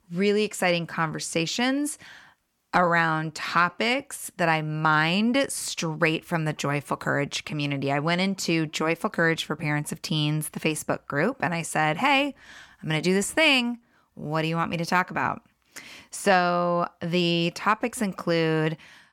really exciting conversations around topics that I mind straight from the Joyful Courage community. I went into Joyful Courage for Parents of Teens, the Facebook group, and I said, Hey, I'm going to do this thing. What do you want me to talk about? So the topics include